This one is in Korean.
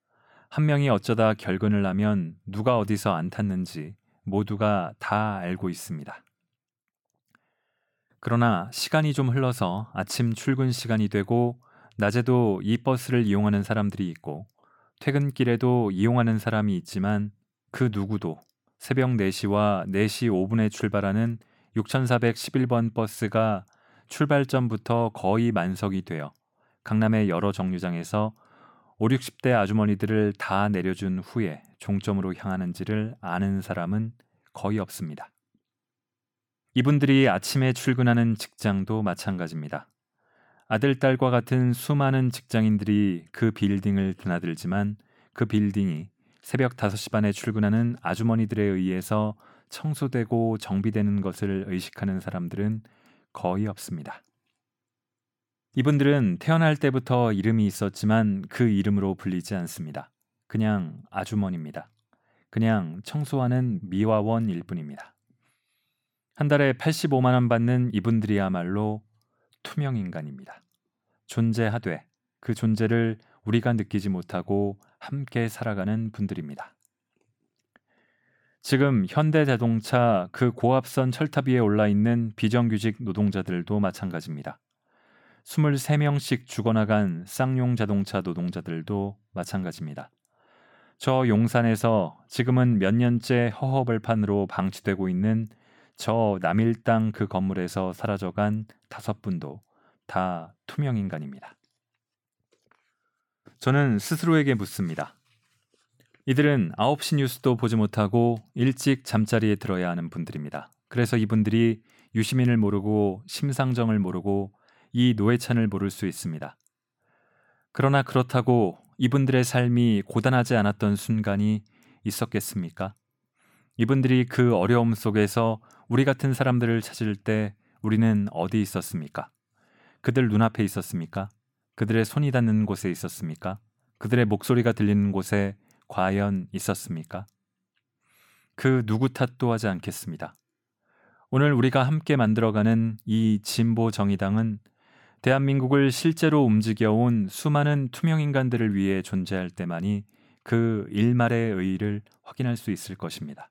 한 명이 어쩌다 결근을 하면 누가 어디서 안 탔는지 모두가 다 알고 있습니다. 그러나 시간이 좀 흘러서 아침 출근 시간이 되고 낮에도 이 버스를 이용하는 사람들이 있고 퇴근길에도 이용하는 사람이 있지만 그 누구도 새벽 4시와 4시 5분에 출발하는 6411번 버스가 출발점부터 거의 만석이 되어 강남의 여러 정류장에서 5, 60대 아주머니들을 다 내려준 후에 종점으로 향하는지를 아는 사람은 거의 없습니다. 이분들이 아침에 출근하는 직장도 마찬가지입니다. 아들, 딸과 같은 수많은 직장인들이 그 빌딩을 드나들지만 그 빌딩이 새벽 5시 반에 출근하는 아주머니들에 의해서 청소되고 정비되는 것을 의식하는 사람들은 거의 없습니다. 이분들은 태어날 때부터 이름이 있었지만 그 이름으로 불리지 않습니다. 그냥 아주머니입니다. 그냥 청소하는 미화원일 뿐입니다. 한 달에 85만원 받는 이분들이야말로 투명 인간입니다. 존재하되 그 존재를 우리가 느끼지 못하고 함께 살아가는 분들입니다. 지금 현대자동차 그 고압선 철탑 위에 올라있는 비정규직 노동자들도 마찬가지입니다. 23명씩 죽어나간 쌍용자동차 노동자들도 마찬가지입니다. 저 용산에서 지금은 몇 년째 허허벌판으로 방치되고 있는 저 남일당 그 건물에서 사라져 간 다섯 분도 다 투명 인간입니다. 저는 스스로에게 묻습니다. 이들은 9시 뉴스도 보지 못하고 일찍 잠자리에 들어야 하는 분들입니다. 그래서 이분들이 유시민을 모르고 심상정을 모르고 이 노예찬을 모를 수 있습니다. 그러나 그렇다고 이분들의 삶이 고단하지 않았던 순간이 있었겠습니까? 이분들이 그 어려움 속에서 우리 같은 사람들을 찾을 때 우리는 어디 있었습니까? 그들 눈앞에 있었습니까? 그들의 손이 닿는 곳에 있었습니까? 그들의 목소리가 들리는 곳에 과연 있었습니까? 그 누구 탓도 하지 않겠습니다. 오늘 우리가 함께 만들어가는 이 진보 정의당은 대한민국을 실제로 움직여온 수많은 투명 인간들을 위해 존재할 때만이 그 일말의 의의를 확인할 수 있을 것입니다.